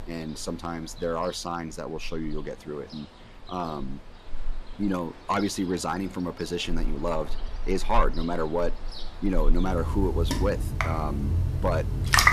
and sometimes there are signs that will show you you'll get through it and um, you know obviously resigning from a position that you loved is hard no matter what you know no matter who it was with um but